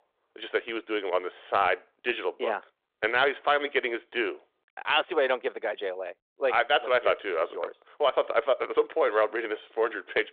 It's just that he was doing them on the side digital book. Yeah. And now he's finally getting his due. I don't see why you don't give the guy JLA. Like, I, that's like, what I yeah, thought too. I was, well, I thought that, I thought at some point while reading this 400 page